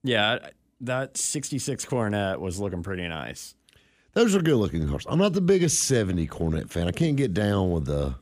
yeah, that 66 Coronet was looking pretty nice. Those are good looking cars. I'm not the biggest 70 cornet fan. I can't get down with the.